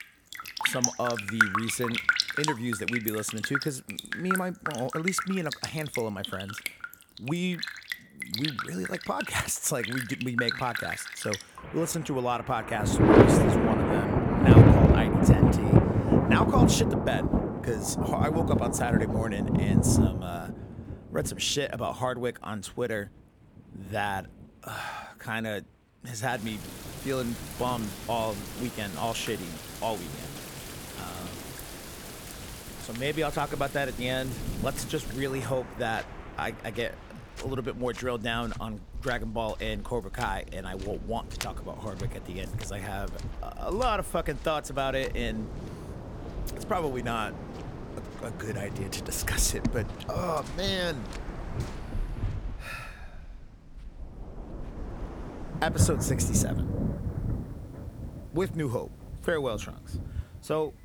some of the recent interviews that we'd be listening to. Because me and my, well, at least me and a handful of my friends, we we really like podcasts. Like we do, we make podcasts, so we listen to a lot of podcasts. Nerdist is one of them. Now called ID10T. Now called Shit the Bed. Because I woke up on Saturday morning and some uh, read some shit about Hardwick on Twitter that uh, kind of has had me feeling bummed all weekend, all shitty all weekend. Um, so maybe I'll talk about that at the end. Let's just really hope that I, I get a little bit more drilled down on Dragon Ball and Cobra Kai, and I won't want to talk about Hardwick at the end because I have a lot of fucking thoughts about it, and it's probably not. A, a good idea to discuss it, but oh man. episode sixty-seven. With New Hope. Farewell Trunks. So